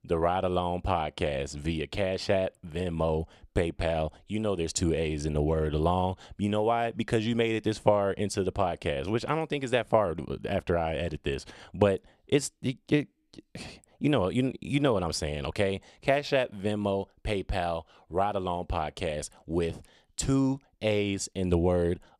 the Ride alone podcast via Cash App, Venmo, PayPal. You know, there's two A's in the word "along." You know why? Because you made it this far into the podcast, which I don't think is that far after I edit this. But it's it, it, you know you you know what I'm saying, okay? Cash App, Venmo, PayPal, Ride Along podcast with. Two A's in the word